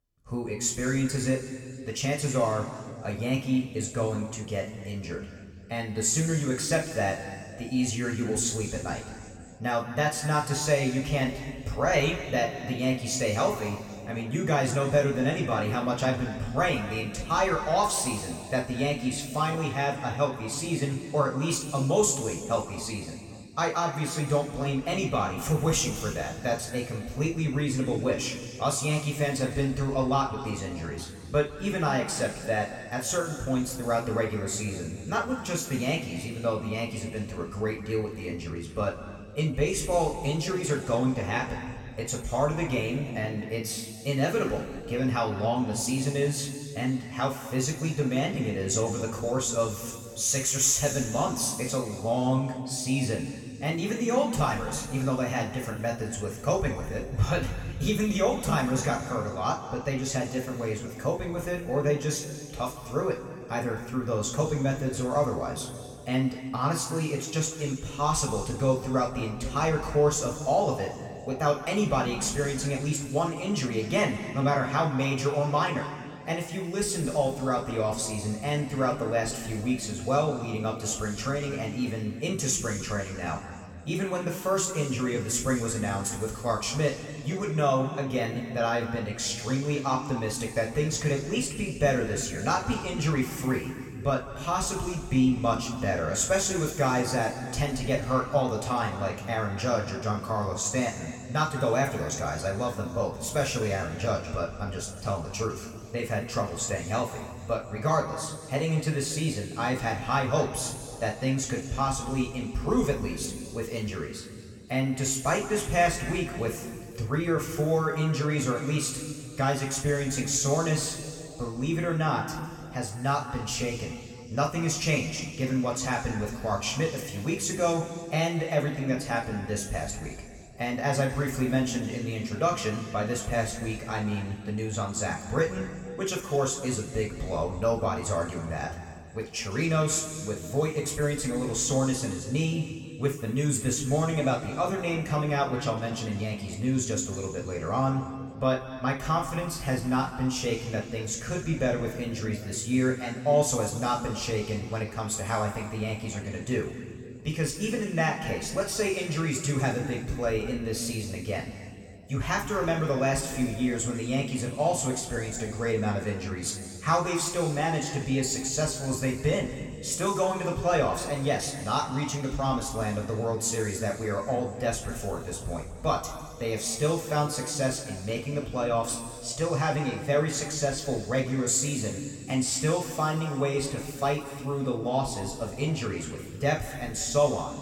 who experiences it, the chances are a Yankee is going to get injured. And the sooner you accept that, the easier you will sleep at night. Now, that's not to say you can't. Pray that the Yankees stay healthy. I mean, you guys know better than anybody how much I've been praying the entire offseason that the Yankees finally have a healthy season, or at least a mostly healthy season. I obviously don't blame anybody for wishing for that. That's a completely reasonable wish. Us Yankee fans have been through a lot with these injuries, but even I accept that at certain points throughout the regular season, not with just the Yankees, even though the Yankees have been through a great deal with the injuries, but in baseball injuries are going to happen. It's a part of the game and it's inevitable given how long the season is and how physically demanding it is over the course of 6 or 7 months. It's a long season. And even the old timers, even though they had different methods with coping with it, but even the old timers got hurt a lot, but they just had different ways with coping with it or they just toughed through it, either through those coping methods or otherwise. And honestly, it's just impossible to go throughout the entire course of all of it without anybody experiencing at least one injury again, no matter how major or minor. And if you listened all throughout the offseason and throughout the last few weeks as well, leading up to spring training and even into spring training now, even when the first injury of the spring was announced with Clark Schmidt, you would know again that I've been extremely optimistic that things could at least be better this year, not be injury free. But possibly be much better, especially with guys that tend to get hurt all the time, like Aaron Judge or Giancarlo Stanton. Not to go after those guys, I love them both, especially Aaron Judge, but I'm just telling the truth. They've had trouble staying healthy. But regardless, heading into this season, I've had high hopes that things could possibly improve at least with injuries. And despite this past week with three or four injuries, or at least guys experiencing soreness, believe it or not, has not been shaken. Nothing has changed, given what's happened with Clark Schmidt a few weeks ago, and everything that's happened this past week. And as I briefly mentioned in the introduction, by this past week I mean the news on Zach Britton, which of course is a big blow, nobody's arguing that. With Chirinos, with Voigt experiencing a little soreness in his knee, with the news this morning about the other name coming out, which I'll mention in Yankees news just a little bit later on. But my confidence has not been shaken that things could be better with injuries this year, and also has not been shaken when it comes to how I think the Yankees are going to do. Because even in that case, let's say injuries do have a big play in this season again. You have to remember the last few years when the Yankees have also experienced a great amount of injuries, how they've still managed to be as successful as they've been. Still going to the playoffs, and yes, not reaching the promised land of the World Series that we are all desperate for at this point. But. They have still found success in making the playoffs, still having a very successful regular season, and still finding ways to fight through the losses of injuries with depth and so on.